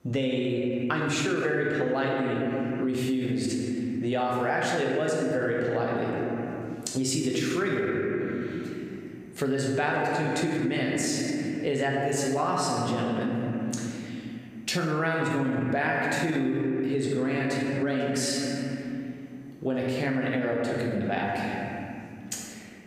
they I'm sure very politely refused the offer. Actually, it wasn't very politely. You see, the trigger for this battle to to commence is at this Lawson gentleman. Turned around, and was going back to his Grant ranks when a Cameron arrow took him in the back.